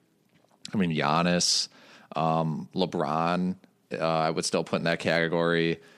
I mean, Giannis, um, LeBron, uh, I would still put in that category.